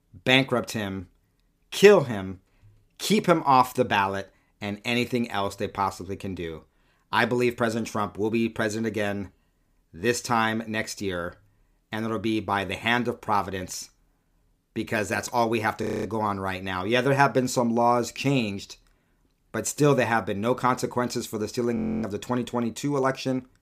bankrupt him, kill him, keep him off the ballot. And anything else they possibly can do. I believe President Trump will be president again this time next year, and it'll be by the hand of Providence because that's all we have to go on right now. Yeah, there have been some laws changed, but still there have been no consequences for the stealing of the 2022 election,